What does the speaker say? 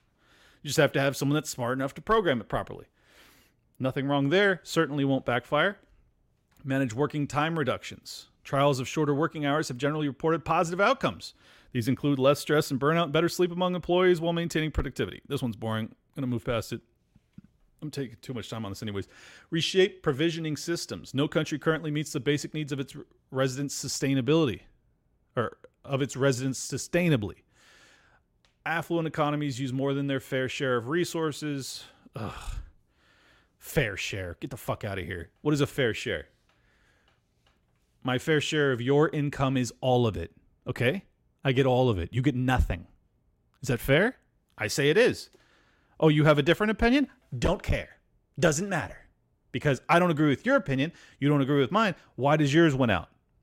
You just have to have someone that's smart enough to program it properly. Nothing wrong there. Certainly won't backfire. Manage working time reductions. Trials of shorter working hours have generally reported positive outcomes. These include less stress and burnout, better sleep among employees while maintaining productivity. This one's boring. I'm gonna move past it. I'm taking too much time on this anyways. Reshape provisioning systems. No country currently meets the basic needs of its residents sustainability or of its residents sustainably. Affluent economies use more than their fair share of resources. Ugh Fair share. Get the fuck out of here. What is a fair share? My fair share of your income is all of it. OK? I get all of it. You get nothing. Is that fair? I say it is. Oh, you have a different opinion? Don't care. Does't matter. because I don't agree with your opinion. You don't agree with mine. Why does yours win out?